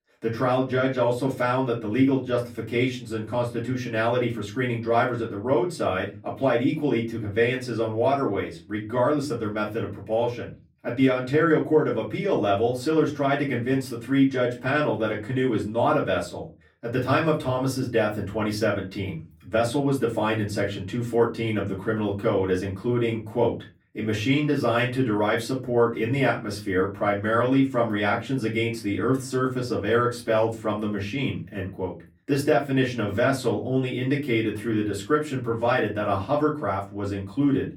The trial judge also found that the legal justifications and constitutionality for screening drivers at the roadside applied equally to conveyances on waterways regardless of their method of propulsion. At the Ontario Court of Appeal level, Sillers tried to convince the three-judge panel that a canoe is not a vessel. At the time of Thomas's death in 2017, vessel was defined in section 214 of the Criminal Code as including, "quote a machine designed to derive support in the atmosphere primarily from reactions against the Earth's surface of air expelled from the machine. End quote. This definition of vessel only indicated through the description provided that a hovercraft was included.